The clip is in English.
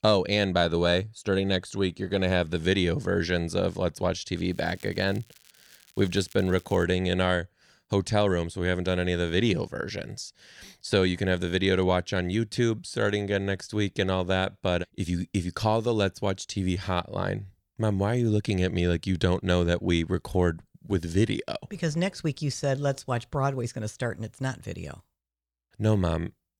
oh and by the way starting next week you're going to have the video versions of let's watch tv back again we've just been recording in our hotel room so we haven't done any of the video versions so you can have the video to watch on youtube starting again next week and all that but if you if you call the let's watch tv hotline mom why are you looking at me like you don't know that we record with video because next week you said let's watch broadway's going to start and it's not video no mom